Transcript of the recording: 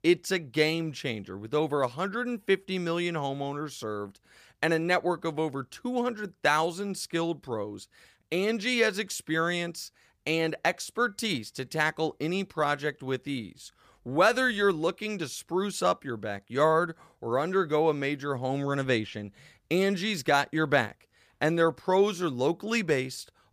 it's a game changer. With over 150 million homeowners served and a network of over 200,000 skilled pros, Angie has experience and expertise to tackle any project with ease. Whether you're looking to spruce up your backyard or undergo a major home renovation, Angie's got your back. And their pros are locally based,